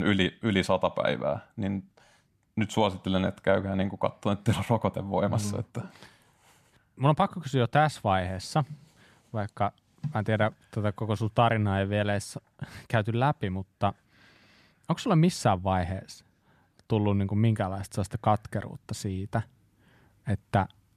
yli, yli sata päivää, niin nyt suosittelen, että käykää niin kuin katsomaan, että teillä on rokote voimassa. Mulla on pakko kysyä jo tässä vaiheessa, vaikka mä en tiedä, tuota koko sun tarina ei vielä edes käyty läpi, mutta onko sulla missään vaiheessa tullut niin kuin minkäänlaista katkeruutta siitä, että